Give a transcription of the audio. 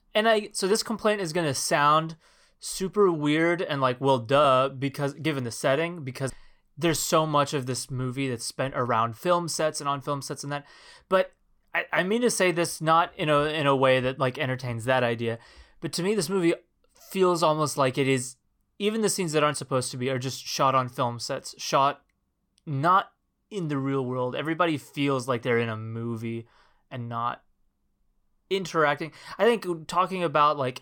And I so this complaint is going to sound super weird and like, well, duh, because given the setting, because there's so much of this movie that's spent around film sets and on film sets and that, but. I mean to say this not in a in a way that like entertains that idea but to me this movie feels almost like it is even the scenes that aren't supposed to be are just shot on film sets shot not in the real world everybody feels like they're in a movie and not interacting I think talking about like